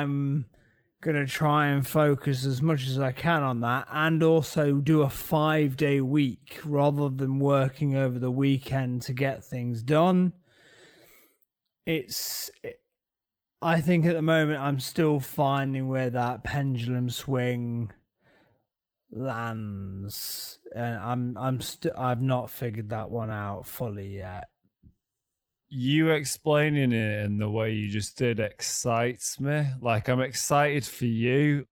I'm going to try and focus as much as I can on that and also do a 5 day week rather than working over the weekend to get things done. It's it, I think at the moment I'm still finding where that pendulum swing lands and I'm I'm still I've not figured that one out fully yet. You explaining it in the way you just did excites me. Like I'm excited for you.